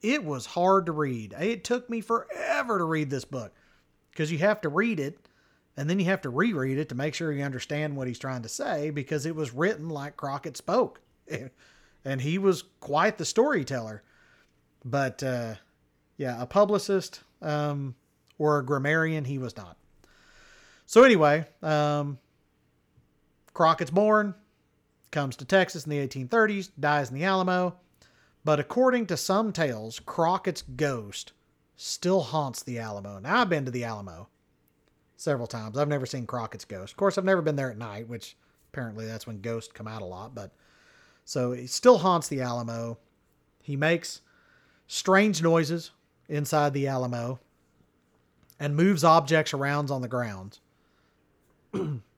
it was hard to read. It took me forever to read this book because you have to read it and then you have to reread it to make sure you understand what he's trying to say because it was written like Crockett spoke. and he was quite the storyteller. But uh, yeah, a publicist um, or a grammarian, he was not. So anyway, um, Crockett's born comes to Texas in the eighteen thirties, dies in the Alamo. But according to some tales, Crockett's ghost still haunts the Alamo. Now I've been to the Alamo several times. I've never seen Crockett's ghost. Of course I've never been there at night, which apparently that's when ghosts come out a lot, but so he still haunts the Alamo. He makes strange noises inside the Alamo and moves objects around on the ground.